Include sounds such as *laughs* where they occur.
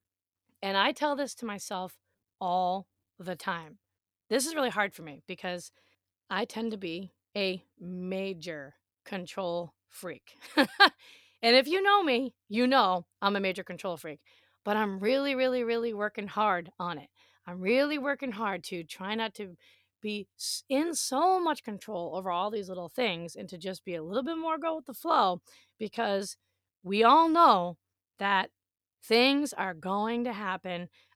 And I tell this to myself all the time. This is really hard for me because I tend to be a major control freak. *laughs* and if you know me, you know I'm a major control freak. But I'm really, really, really working hard on it. I'm really working hard to try not to be in so much control over all these little things and to just be a little bit more go with the flow because we all know that things are going to happen